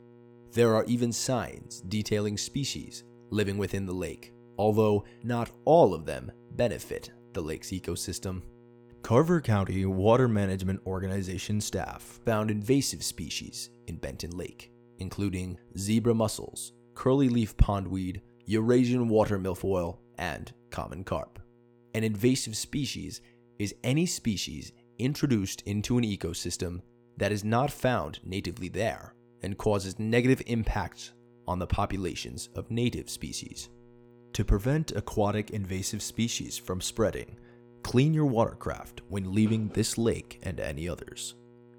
There are even signs detailing species living within the lake, although not all of them benefit the lake's ecosystem. Carver County Water Management Organization staff found invasive species in Benton Lake, including zebra mussels, curly leaf pondweed, Eurasian water milfoil, and common carp. An invasive species is any species introduced into an ecosystem that is not found natively there and causes negative impacts on the populations of native species. To prevent aquatic invasive species from spreading, Clean your watercraft when leaving this lake and any others.